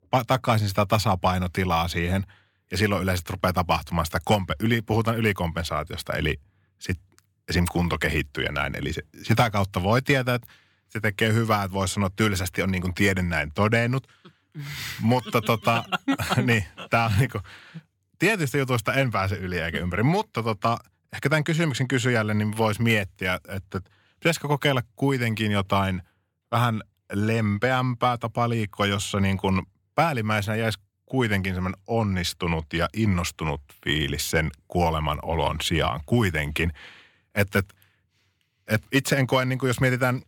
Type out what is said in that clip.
takaisin, sitä tasapainotilaa siihen. Ja silloin yleensä rupeaa tapahtumaan sitä, kompe- yli, puhutaan ylikompensaatiosta, eli sit esim. kunto kehittyy ja näin. Eli sitä kautta voi tietää, että se tekee hyvää, että voisi sanoa, että tyylisesti on niin kuin tiede näin todennut. Mutta tota, niin, on niin kuin, jutusta en pääse yli eikä ympäri. Mutta tota, ehkä tämän kysymyksen kysyjälle niin voisi miettiä, että et pitäisikö kokeilla kuitenkin jotain vähän lempeämpää tapa liikkoa, jossa niin kuin päällimmäisenä jäisi kuitenkin semmoinen onnistunut ja innostunut fiilis sen kuoleman olon sijaan kuitenkin. Et, et, et itse en koe, niin kun jos mietitään